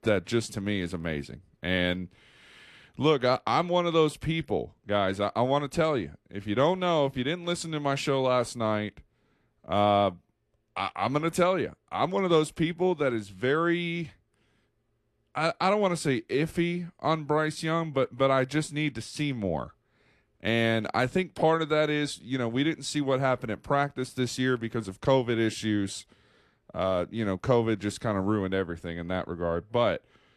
that just to me is amazing. And look, I, I'm one of those people, guys. I, I want to tell you, if you don't know, if you didn't listen to my show last night, uh, I, I'm going to tell you, I'm one of those people that is very. I, I don't want to say iffy on Bryce Young, but but I just need to see more. And I think part of that is, you know, we didn't see what happened at practice this year because of COVID issues. Uh, you know, COVID just kind of ruined everything in that regard. But